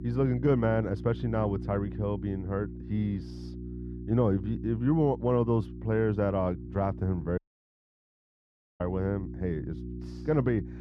He's looking good, man, especially now with Tyreek Hill being hurt. He's, you know, if, you, if you're one of those players that uh, drafted him very flyer with him, hey, it's going to be,